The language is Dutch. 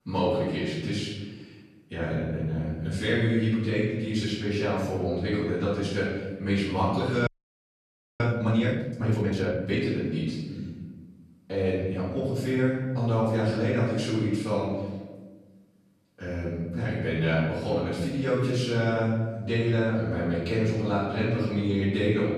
mogelijk is. Het is ja, een, een, een verhuurhypotheek, die is er speciaal voor ontwikkeld. En dat is de meest makkelijke manier. Maar heel veel mensen weten het niet. Mm-hmm. En ja, ongeveer anderhalf jaar geleden had ik zoiets van: uh, nou, Ik ben uh, begonnen met video's uh, delen. Mijn, mijn kennis op een laagdrempelige manier delen